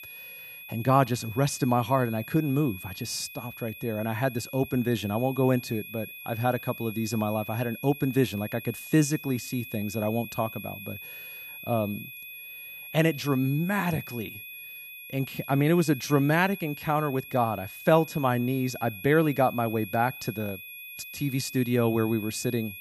and God just arrested my heart and I couldn't move. I just stopped right there. And I had this open vision. I won't go into it, but I've had a couple of these in my life. I had an open vision, like I could physically see things that I won't talk about. But, um, And it dramatically, enc- I mean, it was a dramatic encounter with God. I fell to my knees. I barely got my way back to the TV studio where we were sitting.